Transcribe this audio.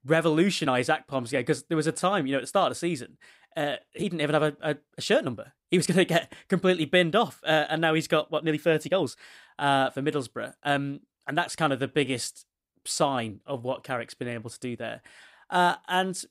revolutionise acton's game because there was a time, you know, at the start of the season, uh, he didn't even have a, a shirt number. he was going to get completely binned off. Uh, and now he's got what, nearly 30 goals uh, for middlesbrough. Um, and that's kind of the biggest sign of what carrick's been able to do there. Uh, and